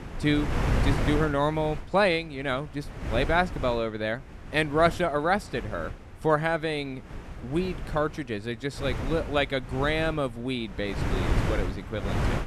to just do her normal playing, you know, just play basketball over there. And Russia arrested her for having weed cartridges. It just like li- like a gram of weed basically is what it was equivalent to.